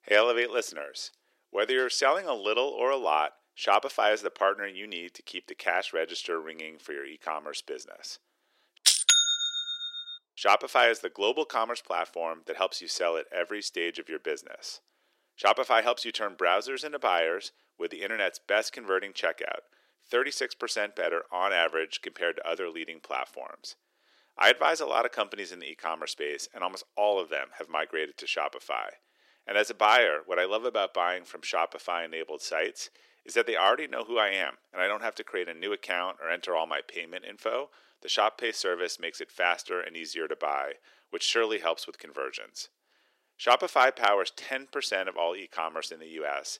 Hey, Elevate listeners. Whether you're selling a little or a lot, Shopify is the partner you need to keep the cash register ringing for your e commerce business. Shopify is the global commerce platform that helps you sell at every stage of your business. Shopify helps you turn browsers into buyers with the internet's best converting checkout, 36% better on average compared to other leading platforms. I advise a lot of companies in the e commerce space, and almost all of them have migrated to Shopify. And as a buyer, what I love about buying from Shopify enabled sites is that they already know who I am, and I don't have to create a new account or enter all my payment info. The shop pay service makes it faster and easier to buy, which surely helps with conversions. Shopify powers 10% of all e-commerce in the US,